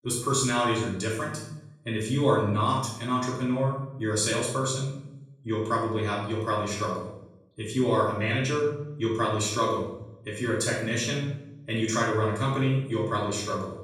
those personalities are different and if you are not an entrepreneur, you're a salesperson, you'll probably have you'll probably struggle. If you are a manager, you'll probably struggle. If you're a technician and you try to run a company, you'll probably struggle.